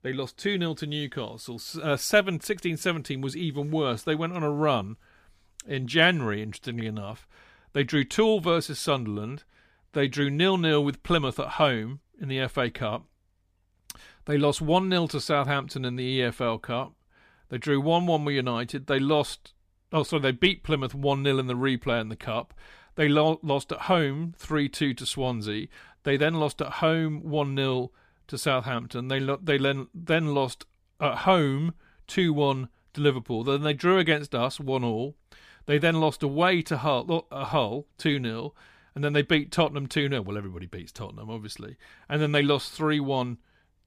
they lost 2-0 to newcastle. 16-17 uh, 7, was even worse. they went on a run in january, interestingly enough. they drew 2 versus sunderland. they drew 0 0 with plymouth at home in the fa cup. they lost 1-0 to southampton in the EFL cup. they drew 1-1 with united. they lost, oh sorry, they beat plymouth 1-0 in the replay in the cup. they lo- lost at home 3-2 to swansea. they then lost at home 1-0 to Southampton, they lo- they then then lost at home 2 1 to Liverpool. Then they drew against us 1 all. They then lost away to Hull 2 uh, 0. Hull, and then they beat Tottenham 2 0. Well, everybody beats Tottenham, obviously. And then they lost 3 1